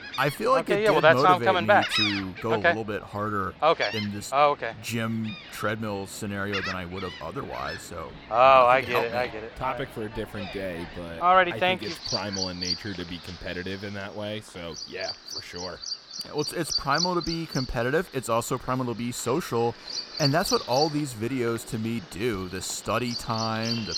i feel like it did motivate me to go a little bit harder in this gym treadmill scenario than i would have otherwise so i don't know i think it helped me topic for a different day but i think it's primal in nature to be competitive in that way so yeah for sure it's well, it's primal to be competitive it's also primal to be social and that's what all these videos to me do the study time the